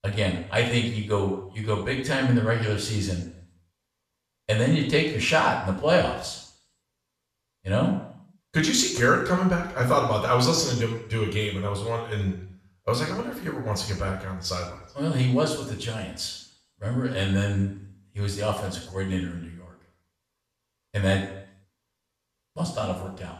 again, I think you go you go big time in the regular season. And then you take your shot in the playoffs. You know? Could you see Garrett coming back? I thought about that. I was listening to him do a game and I was one, and I was like, I wonder if he ever wants to get back on the sidelines. Well, he was with the Giants. Remember? And then he was the offensive coordinator in New York. And that must not have worked